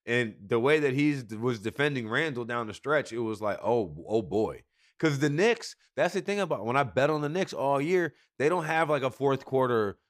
and the way that he was defending Randle down the stretch, it was like, oh, oh boy, because the Knicks, that's the thing about when I bet on the Knicks all year, they don't have like a fourth quarter